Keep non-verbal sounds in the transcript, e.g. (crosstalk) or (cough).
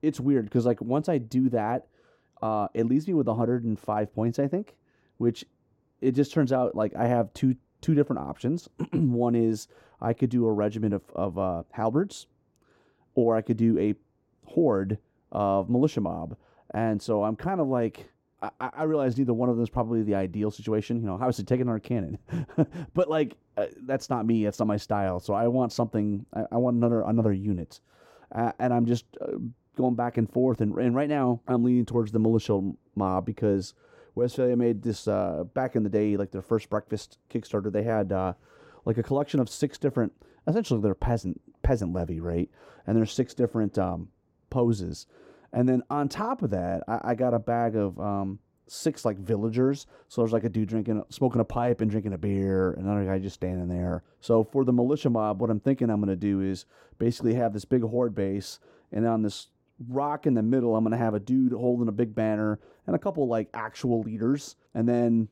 it's weird because like once I do that, uh it leaves me with 105 points, I think. Which it just turns out like I have two two different options. One is I could do a regiment of, of uh halberds or I could do a horde of Militia Mob, and so I'm kind of, like, I, I realized neither one of them is probably the ideal situation, you know, how is it taking our cannon, (laughs) but, like, uh, that's not me, that's not my style, so I want something, I, I want another, another unit, uh, and I'm just uh, going back and forth, and and right now, I'm leaning towards the Militia Mob, because Westphalia made this, uh, back in the day, like, their first breakfast Kickstarter, they had, uh, like, a collection of six different, essentially, their peasant, peasant levy, right, and there's six different, um, poses and then on top of that I, I got a bag of um six like villagers so there's like a dude drinking smoking a pipe and drinking a beer and another guy just standing there so for the militia mob what i'm thinking i'm going to do is basically have this big horde base and on this rock in the middle, I'm going to have a dude holding a big banner and a couple of, like actual leaders. And then